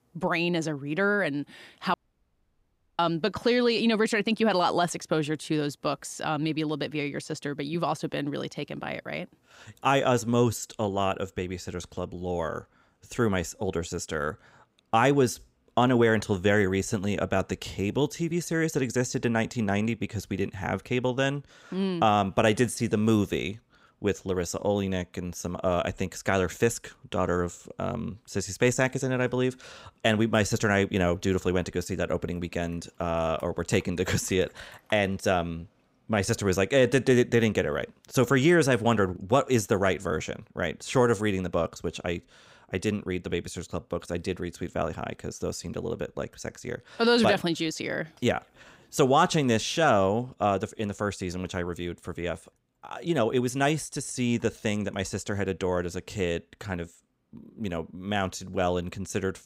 brain as a reader and how Um, but clearly, you know, Richard, I think you had a lot less exposure to those books, um, maybe a little bit via your sister. But you've also been really taken by it, right? I was most a lot of Babysitter's Club lore through my older sister. I was unaware until very recently about the cable TV series that existed in 1990 because we didn't have cable then. Mm. Um, but I did see the movie. With Larissa Olinick and some, uh, I think Skylar Fisk, daughter of um, Sissy Spacek, is in it, I believe. And we, my sister and I, you know, dutifully went to go see that opening weekend, uh, or were taken to go see it. And um, my sister was like, eh, they, they, "They didn't get it right." So for years, I've wondered what is the right version, right? Short of reading the books, which I, I didn't read the Baby Sisters Club books. I did read Sweet Valley High because those seemed a little bit like sexier. Oh, those are but, definitely juicier. Yeah. So watching this show uh, the, in the first season, which I reviewed for VF. You know, it was nice to see the thing that my sister had adored as a kid kind of, you know, mounted well in considered